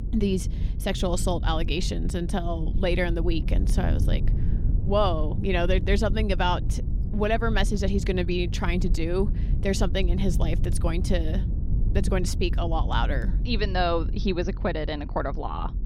these sexual assault allegations until later in the week and so i was like whoa you know there, there's something about whatever message that he's going to be trying to do there's something in his life that's going to that's going to speak a lot louder even though he was acquitted in a court of law